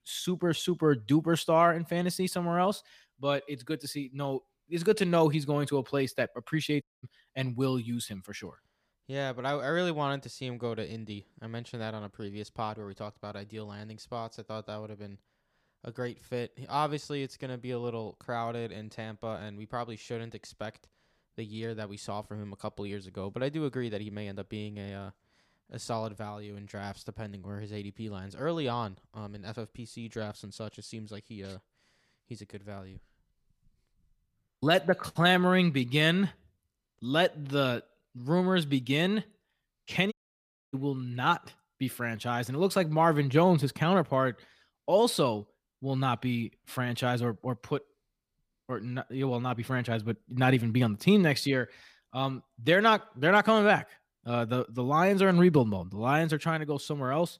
super, super duper star in fantasy somewhere else, but it's good to see. No, it's good to know he's going to a place that appreciates and will use him for sure. Yeah, but I, I really wanted to see him go to Indy. I mentioned that on a previous pod where we talked about ideal landing spots. I thought that would have been. A great fit. Obviously, it's going to be a little crowded in Tampa, and we probably shouldn't expect the year that we saw from him a couple years ago. But I do agree that he may end up being a uh, a solid value in drafts, depending where his ADP lines. Early on um, in FFPC drafts and such, it seems like he uh, he's a good value. Let the clamoring begin. Let the rumors begin. Kenny Galladay will not be franchised. And it looks like Marvin Jones, his counterpart, also will not be franchised or or put or not it will not be franchised, but not even be on the team next year. Um they're not they're not coming back. Uh the the Lions are in rebuild mode. The Lions are trying to go somewhere else.